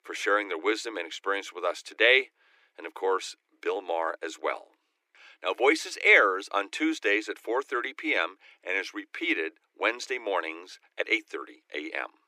for sharing their wisdom and experience with us today and of course bill maher as well now voices airs on tuesdays at 4.30 p.m and is repeated wednesday mornings at 8.30 a.m